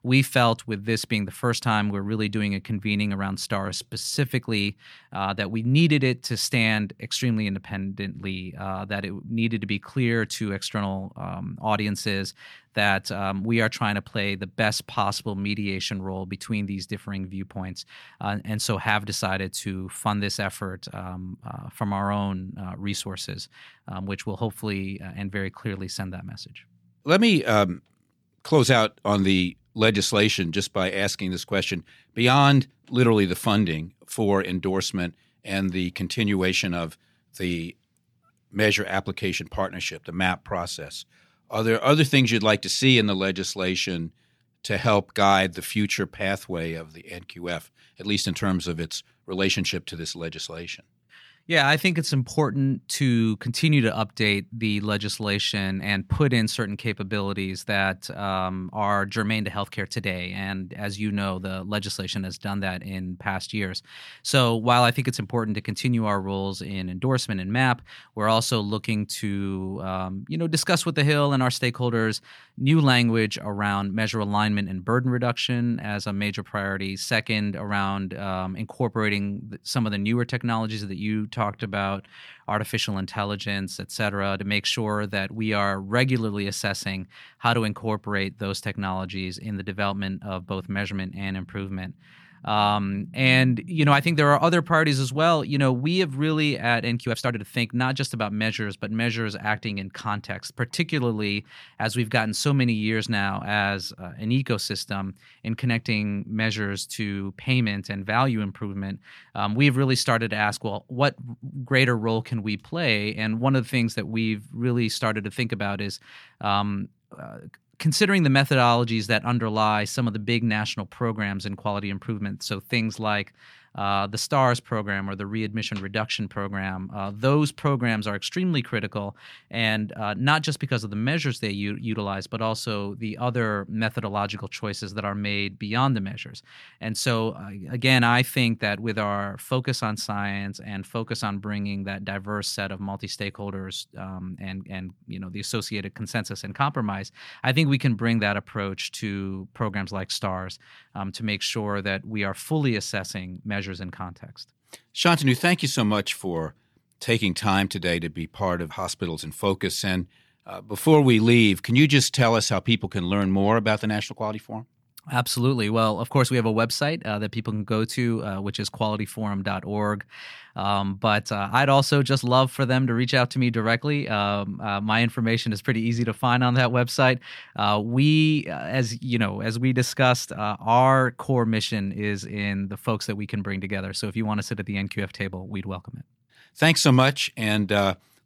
We felt with this being the first time we're really doing a convening around stars specifically, uh, that we needed it to stand extremely independently. Uh, that it needed to be clear to external um, audiences that um, we are trying to play the best possible mediation role between these differing viewpoints uh, and so have decided to fund this effort um, uh, from our own uh, resources um, which will hopefully uh, and very clearly send that message let me um, close out on the legislation just by asking this question beyond literally the funding for endorsement and the continuation of the Measure Application Partnership, the MAP process. Are there other things you'd like to see in the legislation to help guide the future pathway of the NQF, at least in terms of its relationship to this legislation? Yeah, I think it's important to continue to update the legislation and put in certain capabilities that um, are germane to healthcare today. And as you know, the legislation has done that in past years. So while I think it's important to continue our roles in endorsement and MAP, we're also looking to um, you know discuss with the Hill and our stakeholders new language around measure alignment and burden reduction as a major priority. Second, around um, incorporating some of the newer technologies that you. talked Talked about artificial intelligence, et cetera, to make sure that we are regularly assessing how to incorporate those technologies in the development of both measurement and improvement um and you know i think there are other parties as well you know we have really at nqf started to think not just about measures but measures acting in context particularly as we've gotten so many years now as uh, an ecosystem in connecting measures to payment and value improvement um we've really started to ask well what greater role can we play and one of the things that we've really started to think about is um uh, Considering the methodologies that underlie some of the big national programs in quality improvement, so things like uh, the Stars program or the readmission reduction program; uh, those programs are extremely critical, and uh, not just because of the measures they u- utilize, but also the other methodological choices that are made beyond the measures. And so, uh, again, I think that with our focus on science and focus on bringing that diverse set of multi-stakeholders um, and and you know the associated consensus and compromise, I think we can bring that approach to programs like Stars um, to make sure that we are fully assessing measures. In context. Shantanu, thank you so much for taking time today to be part of Hospitals in Focus. And uh, before we leave, can you just tell us how people can learn more about the National Quality Forum? absolutely well of course we have a website uh, that people can go to uh, which is qualityforum.org um, but uh, i'd also just love for them to reach out to me directly um, uh, my information is pretty easy to find on that website uh, we uh, as you know as we discussed uh, our core mission is in the folks that we can bring together so if you want to sit at the nqf table we'd welcome it thanks so much and uh,